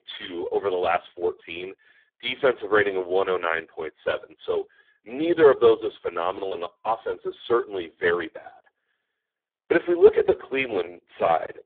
over the last 14. Defensive rating of 109.7. So neither of those is phenomenal, and the offense is certainly very bad. But if we look at the Cleveland side,